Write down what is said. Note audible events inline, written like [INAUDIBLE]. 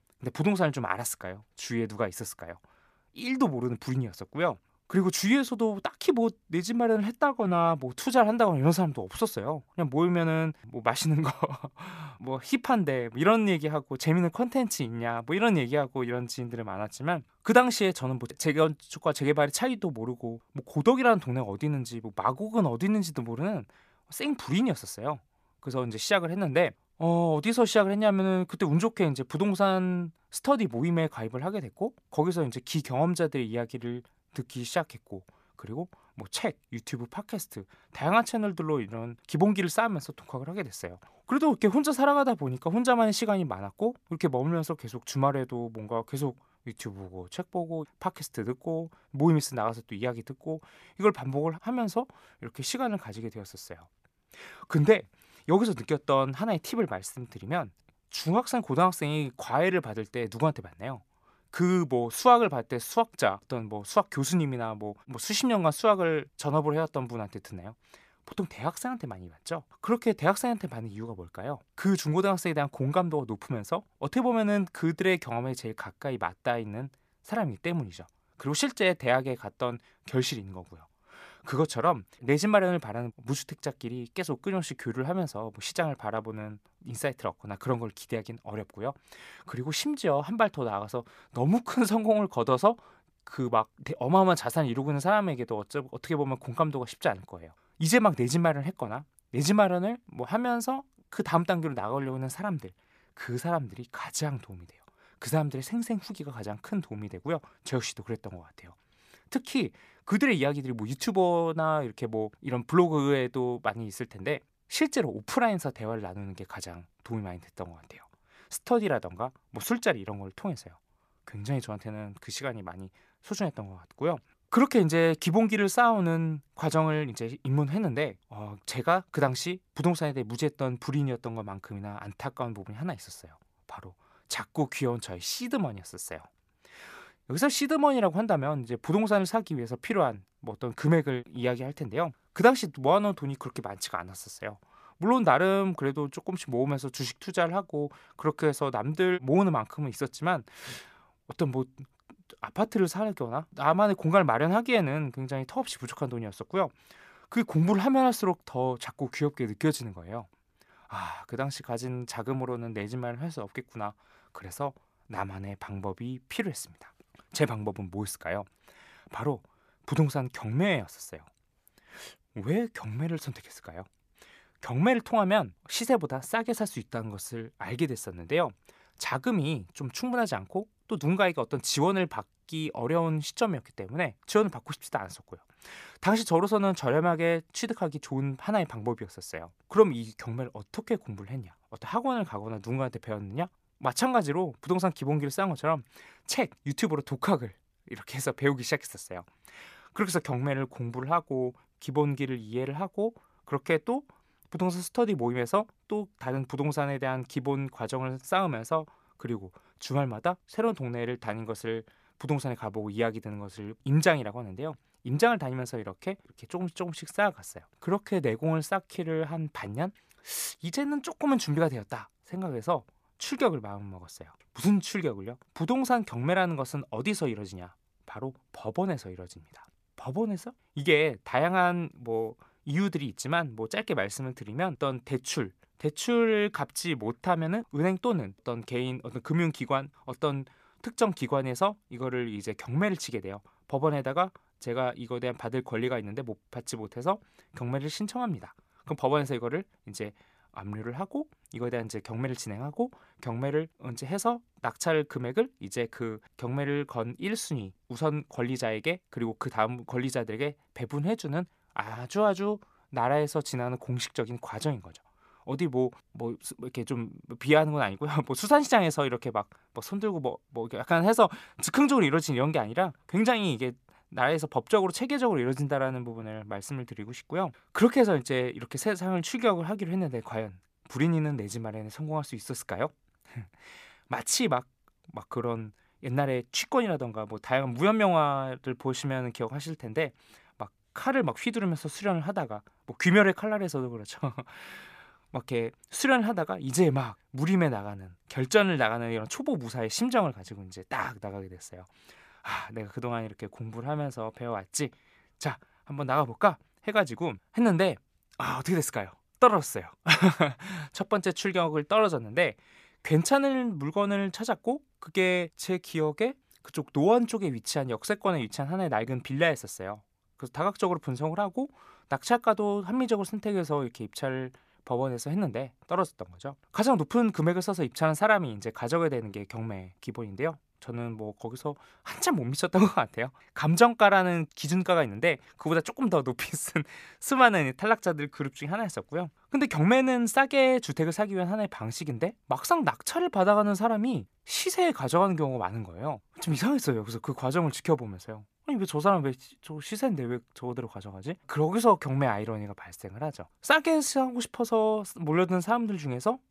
근데 부동산을 좀 알았을까요? 주위에 누가 있었을까요? 1도 모르는 불인이었었고요 그리고 주위에서도 딱히 뭐, 내집 마련을 했다거나, 뭐, 투자를 한다거나, 이런 사람도 없었어요. 그냥 모이면은, 뭐, 맛있는 거, [LAUGHS] 뭐, 힙한데, 뭐 이런 얘기하고, 재밌는 컨텐츠 있냐, 뭐, 이런 얘기하고, 이런 지인들은 많았지만, 그 당시에 저는 뭐, 재건축과 재개발의 차이도 모르고, 뭐 고덕이라는 동네가 어디 있는지, 뭐 마곡은 어디 있는지도 모르는, 생불인이었었어요. 그래서 이제 시작을 했는데, 어, 디서 시작을 했냐면 그때 운 좋게 이제 부동산 스터디 모임에 가입을 하게 됐고, 거기서 이제 기 경험자들의 이야기를 듣기 시작했고 그리고 뭐책 유튜브 팟캐스트 다양한 채널들로 이런 기본기를 쌓으면서 독학을 하게 됐어요 그래도 이렇게 혼자 살아가다 보니까 혼자만의 시간이 많았고 이렇게 머물면서 계속 주말에도 뭔가 계속 유튜브 보고 책 보고 팟캐스트 듣고 모임에서 나가서 또 이야기 듣고 이걸 반복을 하면서 이렇게 시간을 가지게 되었었어요 근데 여기서 느꼈던 하나의 팁을 말씀드리면 중학생 고등학생이 과외를 받을 때 누구한테 받나요 그뭐 수학을 봤을 때 수학자 어떤 뭐 수학 교수님이나 뭐뭐 뭐 수십 년간 수학을 전업으로 해왔던 분한테 듣나요 보통 대학생한테 많이 받죠 그렇게 대학생한테 받는 이유가 뭘까요 그 중고등학생에 대한 공감도가 높으면서 어떻게 보면은 그들의 경험에 제일 가까이 맞닿아 있는 사람이기 때문이죠 그리고 실제 대학에 갔던 결실인 거고요. 그것처럼 내집 마련을 바라는 무주택자끼리 계속 끊임없이 교류를 하면서 시장을 바라보는 인사이트를 얻거나 그런 걸 기대하기는 어렵고요 그리고 심지어 한발더 나아가서 너무 큰 성공을 거둬서 그막 어마어마한 자산을 이루고 있는 사람에게도 어떻게 쩌어 보면 공감도가 쉽지 않을 거예요 이제 막내집 마련을 했거나 내집 마련을 뭐 하면서 그 다음 단계로 나가려고 하는 사람들 그 사람들이 가장 도움이 돼요 그 사람들의 생생 후기가 가장 큰 도움이 되고요 저 역시도 그랬던 것 같아요 특히 그들의 이야기들이 뭐 유튜버나 이렇게 뭐 이런 블로그에도 많이 있을 텐데 실제로 오프라인에서 대화를 나누는 게 가장 도움이 많이 됐던 것 같아요. 스터디라던가 뭐 술자리 이런 걸 통해서요. 굉장히 저한테는 그 시간이 많이 소중했던 것 같고요. 그렇게 이제 기본기를 쌓아오는 과정을 이제 입문했는데 어 제가 그 당시 부동산에 대해 무지했던 불인이었던 것만큼이나 안타까운 부분이 하나 있었어요. 바로 작고 귀여운 저의 시드머니였었어요. 여기서 시드머니라고 한다면, 이제 부동산을 사기 위해서 필요한 뭐 어떤 금액을 이야기할 텐데요. 그 당시 모아놓은 돈이 그렇게 많지가 않았었어요. 물론, 나름 그래도 조금씩 모으면서 주식 투자를 하고, 그렇게 해서 남들 모으는 만큼은 있었지만, 어떤 뭐, 아파트를 사게거나 나만의 공간을 마련하기에는 굉장히 터없이 부족한 돈이었었고요. 그게 공부를 하면 할수록 더 작고 귀엽게 느껴지는 거예요. 아, 그 당시 가진 자금으로는 내 집만을 할수 없겠구나. 그래서 나만의 방법이 필요했습니다. 제 방법은 뭐엇일까요 바로 부동산 경매였었어요. 왜 경매를 선택했을까요? 경매를 통하면 시세보다 싸게 살수 있다는 것을 알게 됐었는데요. 자금이 좀 충분하지 않고 또 누군가에게 어떤 지원을 받기 어려운 시점이었기 때문에 지원을 받고 싶지도 않았었고요. 당시 저로서는 저렴하게 취득하기 좋은 하나의 방법이었어요. 그럼 이 경매를 어떻게 공부를 했냐? 어떤 학원을 가거나 누군가한테 배웠느냐? 마찬가지로 부동산 기본기를 쌓은 것처럼 책 유튜브로 독학을 이렇게 해서 배우기 시작했었어요. 그렇게 해서 경매를 공부를 하고 기본기를 이해를 하고 그렇게 또 부동산 스터디 모임에서 또 다른 부동산에 대한 기본 과정을 쌓으면서 그리고 주말마다 새로운 동네를 다닌 것을 부동산에 가보고 이야기 되는 것을 임장이라고 하는데요. 임장을 다니면서 이렇게, 이렇게 조금씩 조금씩 쌓아갔어요. 그렇게 내공을 쌓기를 한 반년 이제는 조금은 준비가 되었다 생각해서 출격을 마음 먹었어요. 무슨 출격을요? 부동산 경매라는 것은 어디서 이루어지냐? 바로 법원에서 이루어집니다. 법원에서? 이게 다양한 뭐 이유들이 있지만 뭐 짧게 말씀을 드리면 어떤 대출, 대출을 갚지 못하면은 은행 또는 어떤 개인 어떤 금융 기관, 어떤 특정 기관에서 이거를 이제 경매를 치게 돼요. 법원에다가 제가 이거에 대한 받을 권리가 있는데 못 받지 못해서 경매를 신청합니다. 그럼 법원에서 이거를 이제 압류를 하고 이거에 대한 이제 경매를 진행하고 경매를 이제 해서 낙찰 금액을 이제 그 경매를 건일 순위 우선 권리자에게 그리고 그 다음 권리자들에게 배분해 주는 아주아주 나라에서 지나는 공식적인 과정인 거죠. 어디 뭐뭐 뭐 이렇게 좀 비하는 건 아니고요. 뭐 수산시장에서 이렇게 막뭐 손들고 뭐, 뭐 약간 해서 즉흥적으로 이루어진 이런 게 아니라 굉장히 이게 나라에서 법적으로 체계적으로 이루어진다라는 부분을 말씀을 드리고 싶고요. 그렇게 해서 이제 이렇게 세상을 추격을 하기로 했는데 과연 불인이는 내지 말에 는 성공할 수 있었을까요? [LAUGHS] 마치 막막 막 그런 옛날에취권이라던가뭐 다양한 무협 명화를보시면 기억하실 텐데 막 칼을 막 휘두르면서 수련을 하다가 뭐 규멸의 칼날에서도 그렇죠. [LAUGHS] 막 이렇게 수련을 하다가 이제 막 무림에 나가는 결전을 나가는 이런 초보 무사의 심정을 가지고 이제 딱 나가게 됐어요. 아, 내가 그동안 이렇게 공부를 하면서 배워왔지. 자, 한번 나가 볼까? 해 가지고 했는데 아, 어떻게 됐을까요? 떨어졌어요. [LAUGHS] 첫 번째 출경옥을 떨어졌는데 괜찮은 물건을 찾았고 그게 제 기억에 그쪽 노원 쪽에 위치한 역세권에 위치한 하나의 낡은 빌라에 있었어요. 그래서 다각적으로 분석을 하고 낙찰가도 합리적으로 선택해서 이렇게 입찰 법원에서 했는데 떨어졌던 거죠. 가장 높은 금액을 써서 입찰한 사람이 이제 가져가야 되는 게 경매 기본인데요. 저는 뭐 거기서 한참 못 미쳤던 것 같아요. 감정가라는 기준가가 있는데 그보다 조금 더 높이 쓴 수많은 탈락자들 그룹 중에 하나였었고요. 근데 경매는 싸게 주택을 사기 위한 하나의 방식인데 막상 낙찰을 받아가는 사람이 시세에 가져가는 경우가 많은 거예요. 좀 이상했어요. 그래서 그 과정을 지켜보면서요. 아니 왜저 사람, 왜저시세인데왜 저대로 가져가지? 그러고서 경매 아이러니가 발생을 하죠. 싸게사고 싶어서 몰려드는 사람들 중에서